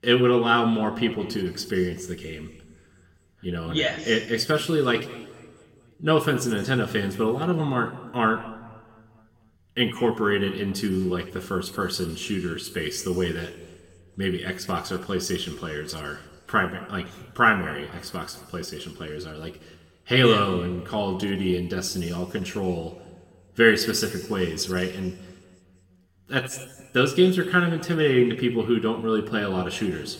it would allow more people to experience the game. You know, yes, it- it- especially like. No offense to Nintendo fans, but a lot of them aren't, aren't incorporated into like the first person shooter space the way that maybe Xbox or PlayStation players are prime like primary Xbox and PlayStation players are like Halo yeah. and Call of Duty and Destiny all control very specific ways, right? And that's those games are kind of intimidating to people who don't really play a lot of shooters,